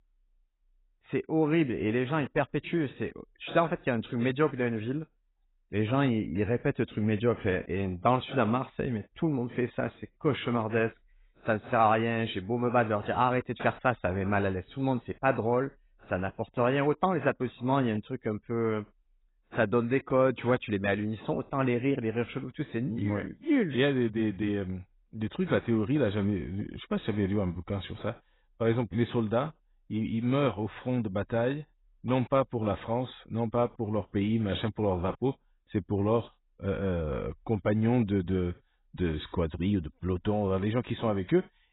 c'est horrible et les gens, ils perpétuent. Je tu sais, en fait, qu'il y a un truc médiocre dans une ville. Les gens, ils, ils répètent le truc médiocre. Et, et dans le sud, à Marseille, mais tout le monde fait ça. C'est cauchemardesque. Ça ne sert à rien. J'ai beau me battre de leur dire arrêtez de faire ça. Ça met mal à l'aise tout le monde. C'est pas drôle. Ça n'apporte rien. Autant les applaudissements, il y a un truc un peu. Ça donne des codes. Tu vois, tu les mets à l'unisson. Autant les rires, les rires chelous, tout, c'est nul. Il, ou... il y a des, des, des, des trucs, la théorie, là, j'avais... je sais pas si j'avais lu un bouquin sur ça. Par exemple, les soldats. Ils meurent au front de bataille, non pas pour la France, non pas pour leur pays, machin, pour leur drapeau, c'est pour leurs euh, euh, compagnons de, de, de squadrie ou de peloton, les gens qui sont avec eux